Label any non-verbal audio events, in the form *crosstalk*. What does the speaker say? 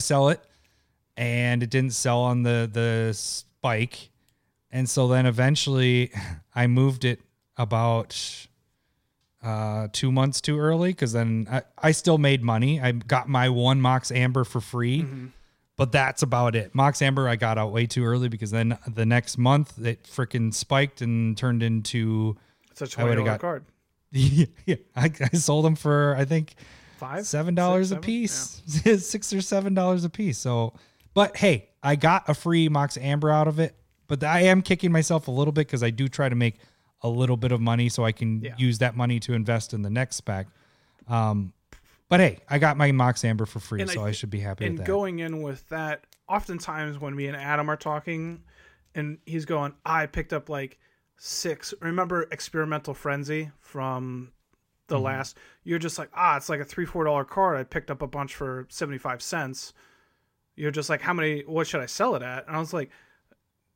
sell it and it didn't sell on the the spike and so then eventually i moved it about uh, two months too early because then I, I still made money i got my one mox amber for free mm-hmm. but that's about it mox amber i got out way too early because then the next month it freaking spiked and turned into such a I got, card. *laughs* yeah. card yeah. I, I sold them for i think five seven dollars a piece yeah. *laughs* six or seven dollars a piece so but hey i got a free mox amber out of it but i am kicking myself a little bit because i do try to make a little bit of money so i can yeah. use that money to invest in the next spec um, but hey i got my mox amber for free and so I, I should be happy and with that. going in with that oftentimes when me and adam are talking and he's going i picked up like six remember experimental frenzy from the mm-hmm. last you're just like ah it's like a three four dollar card i picked up a bunch for 75 cents you're just like how many what should i sell it at and i was like